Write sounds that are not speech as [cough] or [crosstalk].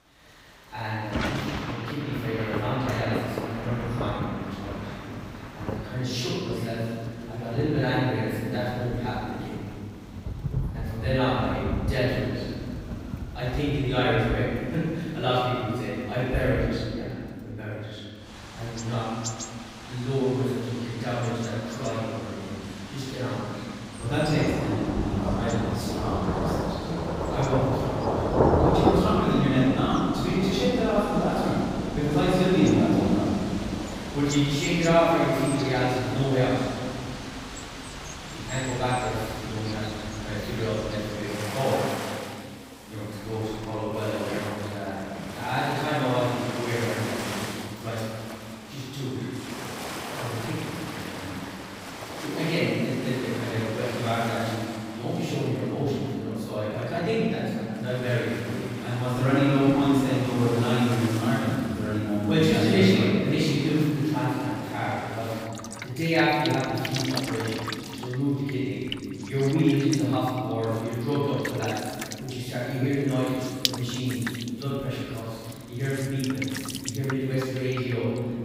and I just I had kidney failure. I was on dialysis, and I remember crying in the toilet and i kind of shook myself i got a little bit angry and i said that won't be happening again and from then on i dealt with it i think in the irish way [laughs] a lot of people would say i buried it yeah i buried it i would not lower myself to get down into that crying over it again just get on with it but that takes an, an incredibly strong person to do that i wasn't strong at the time but you were stronger than you're letting on to be to shake that off in the bathroom because i'd still be in the bathroom crying but did you shake it off or you see the reality there's no way out. If you can't go backwards you only have to kinda of figure out the best way of going forwards you know, to quote Paulo Coelho there. But uh, at the time I wasn't aware of any of that. It was just rise, right, just do it. I was a thickness kinda and yeah, again, the, the kind of west of ireland attitude, don't be showing your emotions, you know. so I, I, I think that's what happened. i buried it really. and was there any low points [laughs] then during the nine years in ireland? was there any moment? well, just initially, initially losing the transplant was hard because the day after you have this huge operation to remove the kidney, you're wheeled into hospital wards, you're drugged up to the last. but you start, you hear the noises, the machines, the blood pressure cuffs, you hear the beeping, you hear midwest radio.